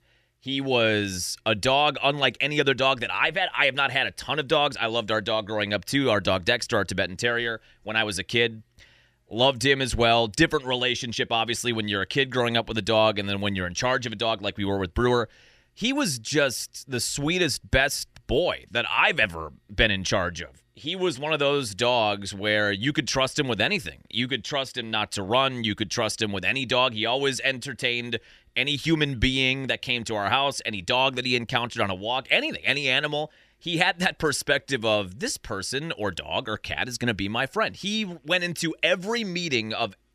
He was a dog unlike any other dog that I've had. I have not had a ton of dogs. I loved our dog growing up, too, our dog Dexter, our Tibetan Terrier, when I was a kid. Loved him as well. Different relationship, obviously, when you're a kid growing up with a dog and then when you're in charge of a dog, like we were with Brewer. He was just the sweetest, best boy that I've ever been in charge of. He was one of those dogs where you could trust him with anything. You could trust him not to run, you could trust him with any dog. He always entertained. Any human being that came to our house, any dog that he encountered on a walk, anything, any animal, he had that perspective of this person or dog or cat is going to be my friend. He went into every meeting of